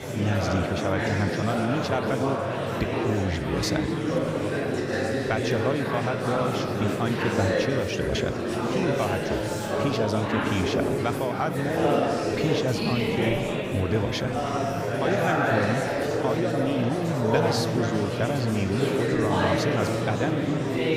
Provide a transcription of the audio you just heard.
نزدیک بشود که همچنان میچرخد و به اوج میرسد بچه هایی خواهد داشت بی آنکه بچه داشته باشد پیر خواهد شد پیش از آنکه پیر شود و خواهد مرد پیش از آنکه مرده باشد آیا همینطور بود آیا نیروی بس بزرگتر از نیروی خود رامرامست از بدن او